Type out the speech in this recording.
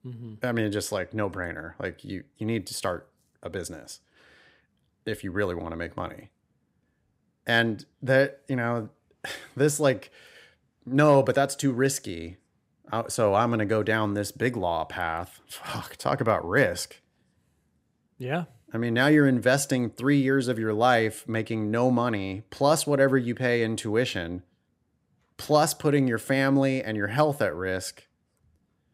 Mm-hmm. I mean, just like no brainer. Like you, you need to start a business if you really want to make money. And that you know, this like, no, but that's too risky. So I'm gonna go down this big law path. Fuck, talk about risk. Yeah, I mean, now you're investing three years of your life making no money, plus whatever you pay in tuition. Plus, putting your family and your health at risk